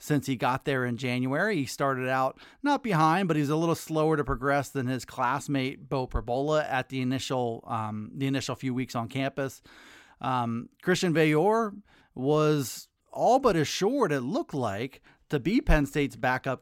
since he got there in January. He started out not behind, but he's a little slower to progress than his classmate Bo Perbola at the initial, um, the initial few weeks on campus. Um, Christian Veyor was all but assured, it looked like, to be Penn State's backup